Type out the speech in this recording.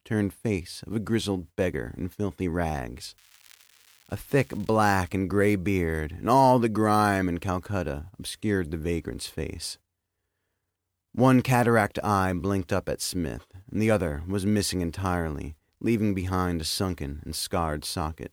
face of a grizzled beggar in filthy rags. A thick black and grey beard, and all the grime in Calcutta, obscured the vagrant's face. One cataract eye blinked up at Smith, and the other was missing entirely, leaving behind a sunken and scarred socket.